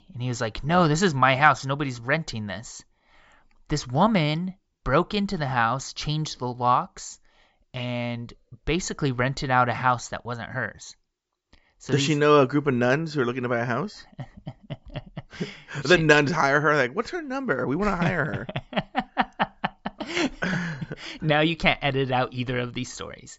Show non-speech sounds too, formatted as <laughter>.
and he was like, no, this is my house. Nobody's renting this. This woman broke into the house, changed the locks, and basically rented out a house that wasn't hers. So Does these, she know a group of nuns who are looking to buy a house? <laughs> she, the nuns hire her. Like, what's her number? We want to hire her. <laughs> <laughs> now you can't edit out either of these stories.